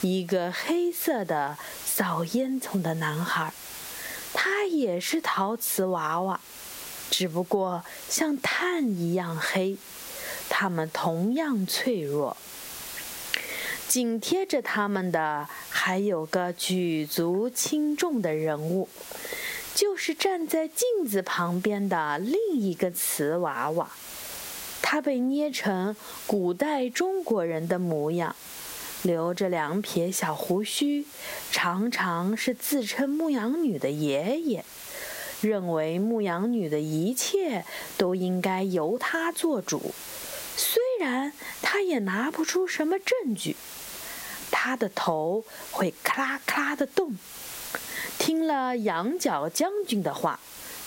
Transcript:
一个黑色的扫烟囱的男孩，他也是陶瓷娃娃，只不过像炭一样黑。他们同样脆弱。紧贴着他们的还有个举足轻重的人物，就是站在镜子旁边的另一个瓷娃娃，他被捏成。古代中国人的模样，留着两撇小胡须，常常是自称牧羊女的爷爷，认为牧羊女的一切都应该由他做主。虽然他也拿不出什么证据，他的头会咔啦咔啦的动。听了羊角将军的话